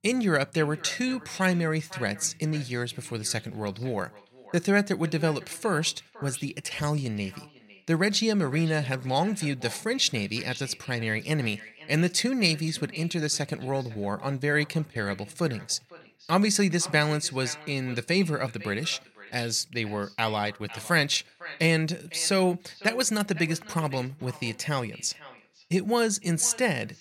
In Europe, there were two primary threats in the years before the Second World War. The threat that would develop first was the Italian Navy. The Regia Marina had long viewed the French Navy as its primary enemy. And the two navies would enter the Second World War on very comparable footings. Obviously, this balance was in the favor of the British, as they were allied with the French, and so that was not the biggest problem with the Italians. It was, instead,